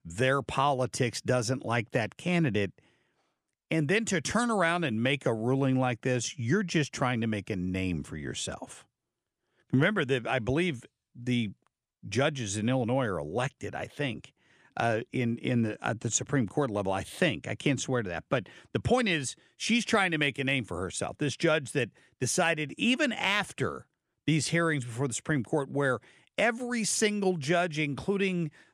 their politics doesn't like that candidate, and then to turn around and make a ruling like this—you're just trying to make a name for yourself. Remember that I believe the judges in Illinois are elected. I think uh, in in the, at the Supreme Court level. I think I can't swear to that, but the point is, she's trying to make a name for herself. This judge that decided even after these hearings before the supreme court where every single judge including